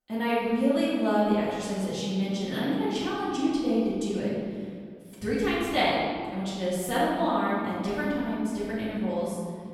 And I really love the exercise that she mentioned, and I'm going to challenge you today to do it three times a day. I want you to set an alarm at different times, different intervals,